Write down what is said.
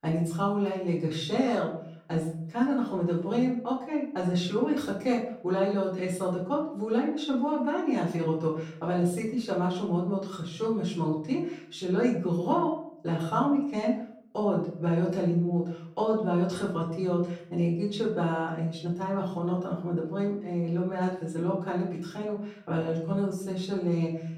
אני צריכה אולי לגשר. אז כאן אנחנו מדברים, אוקיי, אז השיעור יחכה אולי לעוד עשר דקות, ואולי בשבוע הבא אני אעביר אותו. אבל עשיתי שם משהו מאוד מאוד חשוב, משמעותי, שלא יגרור לאחר מכן. עוד בעיות אלימות, עוד בעיות חברתיות. אני אגיד שבשנתיים האחרונות אנחנו מדברים אה, לא מעט, וזה לא כאן לפתחנו, אבל על כל הנושא של